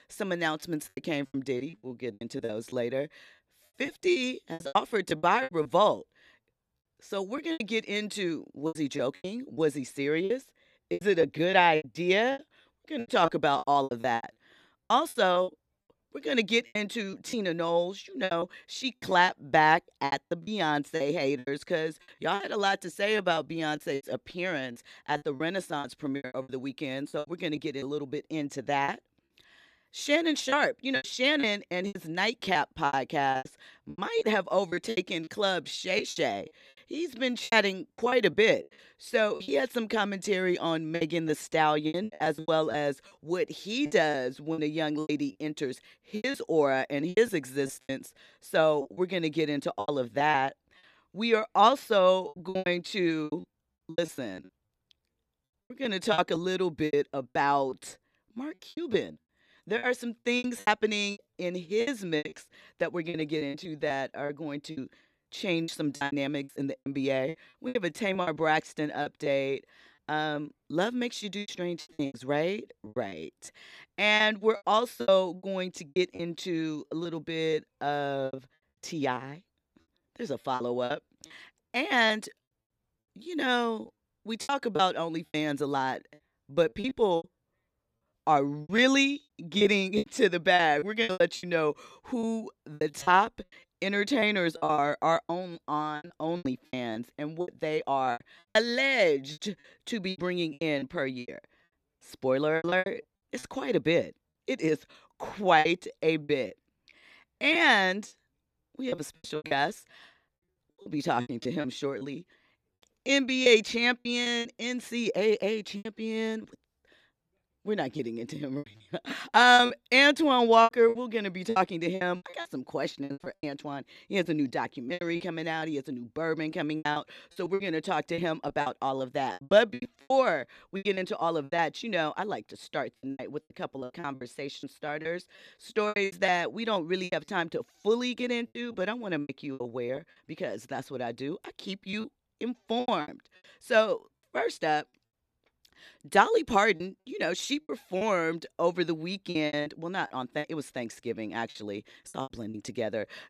some announcements that came from Diddy, we'll get into those later, 50 has offered to buy Revolt. So we're gonna get into was he joking? Was he serious? Is it a good idea? We're gonna talk about all of that. Also, we're going to get into Tina Knowles. You know, she clapped back at the Beyonce haters because y'all had a lot to say about Beyonce's appearance at the Renaissance premiere over the weekend. So we're going to get a little bit into that. Shannon Sharp, you know, Shannon and his nightcap podcast might have overtaken Club Shay Shay. He's been chatting quite a bit. So he had some commentary on Megan the Stallion, as well as what he does when a young lady enters his aura and his existence. So we're going to get into all of that. We are also going to listen, we're going to talk a little bit about Mark Cuban. There are some things happening in his mix that we're going to get into that are going to change some dynamics in the NBA. We have a Tamar Braxton update. Um, love makes you do strange things, right? Right. And we're also going to get into a little bit of TI. There's a follow up. And, you know, we talk about OnlyFans a lot, but people. Are really getting into the bag we're gonna let you know who the top entertainers are our own on only fans and what they are alleged to be bringing in per year spoiler alert it's quite a bit it is quite a bit and we have a special guest we'll be talking to him shortly nba champion ncaa champion we're not getting into him right now. Um, Antoine Walker, we're going to be talking to him. I got some questions for Antoine. He has a new documentary coming out, he has a new bourbon coming out. So, we're going to talk to him about all of that. But before we get into all of that, you know, I like to start the night with a couple of conversation starters, stories that we don't really have time to fully get into, but I want to make you aware because that's what I do. I keep you informed. So, first up, Dolly Parton, you know, she performed over the weekend. Well, not on Th- it was Thanksgiving actually. It's all blending together